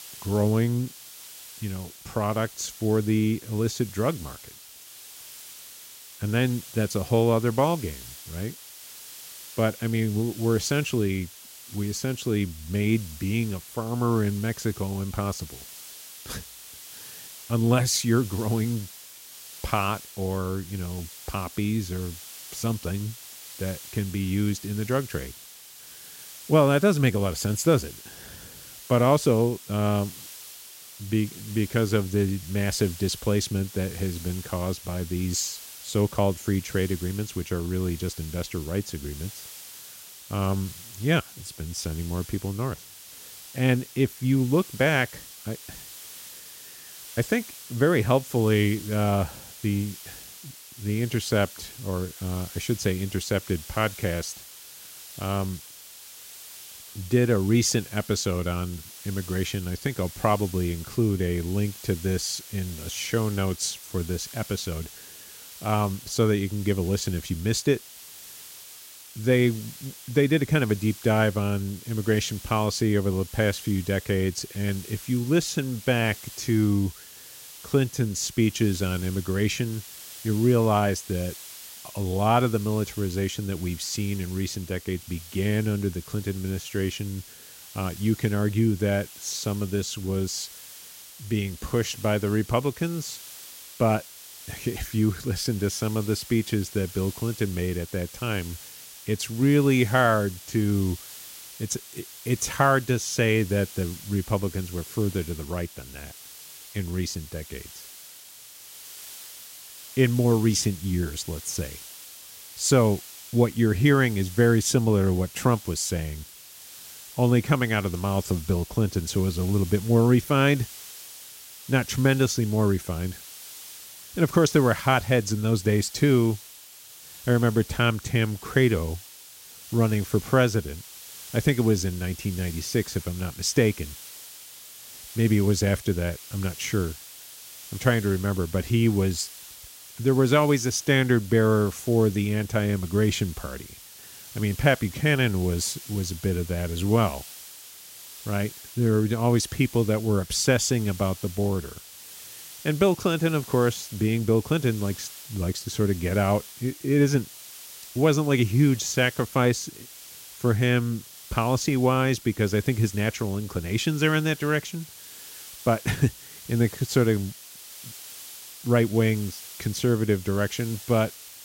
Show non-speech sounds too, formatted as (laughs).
growing, you know, products for the illicit drug market. And then that's a whole other ball game, right? But I mean, we're essentially we essentially made being a farmer in Mexico impossible, (laughs) unless you're growing pot or you know poppies or something that can be used in the drug trade. Well, that doesn't make a lot of sense, does it? But also, um, be because of the massive displacement that has been caused by these so-called free trade agreements, which are really just investor rights agreements. Um, yeah, it's been sending more people north. And if you look back, I I think very helpfully uh, the the intercept or uh, I should say intercepted podcast um, did a recent episode on immigration. I think I'll probably include a link to this in the show notes for this episode. Um, so that you can give a listen if you missed it, they they did a kind of a deep dive on immigration policy over the past few decades. And if you listen back to Clinton's speeches on immigration, you realize that a lot of the militarization that we've seen in recent decades began under the Clinton administration. Uh, you can argue that some of this was being pushed by the Republicans, but if you listen to some of the speeches that bill clinton made at that time it's really hard to it's it's hard to say that the republicans were further to the right than that in recent decades in more recent years let's say so what you're hearing is very similar to what trump was saying only coming out of the mouth of bill clinton so it was a little bit more refined not tremendously more refined and, of course, there were hotheads in those days, too. I remember Tom Tam Credo running for president. I think it was in 1996, if I'm not mistaken. Maybe it was after that. I'm not sure. I'm trying to remember. But he was, there was always a standard bearer for the anti-immigration party. I mean, Pat Buchanan was, was a bit of that as well, right? There were always people that were obsessing about the border. And Bill Clinton, of course, being Bill Clinton, likes likes to sort of get out. It isn't wasn't like a huge sacrifice for him policy wise because I think his natural inclinations are in that direction. but in the sort of right wing conservative direction, but